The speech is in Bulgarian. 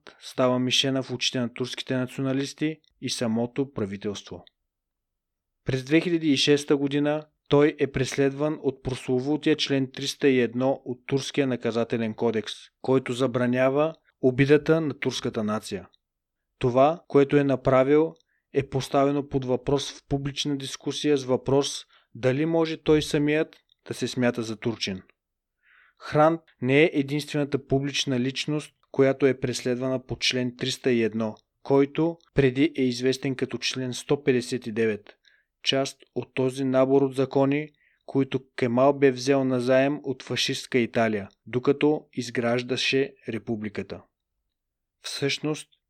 става мишена в очите на турските националисти и самото правителство. През 2006 година той е преследван от прословутия член 301 от Турския наказателен кодекс, който забранява обидата на турската нация. Това, което е направил, е поставено под въпрос в публична дискусия с въпрос дали може той самият да се смята за турчен. Хрант не е единствената публична личност, която е преследвана по член 301, който преди е известен като член 159, част от този набор от закони, които Кемал бе взел на заем от фашистска Италия, докато изграждаше републиката. Всъщност